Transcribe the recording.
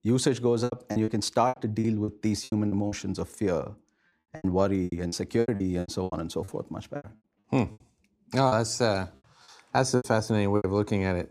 usage goes up, and you can start to deal with these human emotions of fear and worry and security and so on and so forth much better hmm. oh that's, uh, that's a fascinating way of looking at it